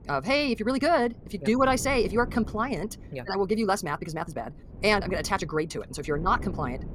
of, hey, if you're really good, if you yeah. do what I say, if you are compliant – yeah. And I will give you less math because math is bad. And I'm going to attach a grade to it. And so if you're not compliant